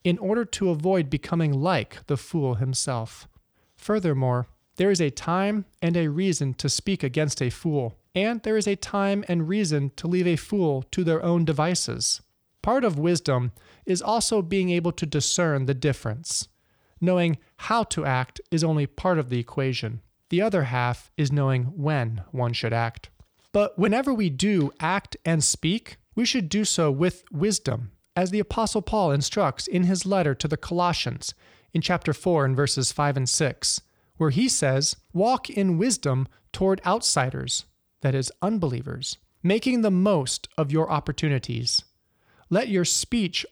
in order to avoid becoming like the fool himself. Furthermore, there is a time and a reason to speak against a fool, and there is a time and reason to leave a fool to their own devices. Part of wisdom is also being able to discern the difference. Knowing how to act is only part of the equation, the other half is knowing when one should act. But whenever we do act and speak, we should do so with wisdom, as the Apostle Paul instructs in his letter to the Colossians in chapter 4 and verses 5 and 6, where he says, Walk in wisdom toward outsiders, that is, unbelievers, making the most of your opportunities. Let your speech